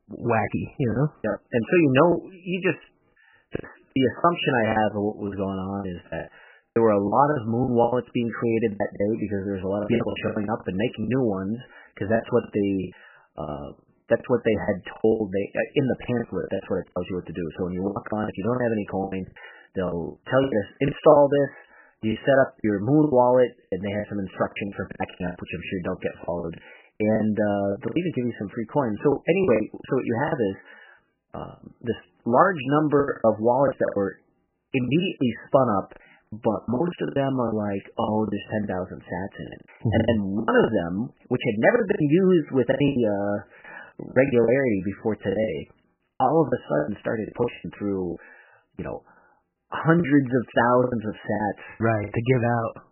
wacky, you know. Yep. And so you know, you just this the assumption I have of what was going on is that there were a lot of moon wallets being created that day because there was a lot of people yep. showing up and making new ones because that's what the uh, that's what they had told they uh, in the pamphlet. That's what it tells you what to do. So when you walk on, if you don't have any coin, they'll tell you to install this. You set up your moon wallet and they have some instructions for backing up, which I'm sure don't get followed. And uh, they'll even give you some free coins. So, anyway, so what you have is um, this large number of wallets that were immediately spun up, but most of them are like, oh, there's 10,000 sats in it. Mm-hmm. And then one of them, which had never been used with any uh, regularity before today, all of a sudden started pushing through, you know. Hundreds of thousands of sats, right, to give out.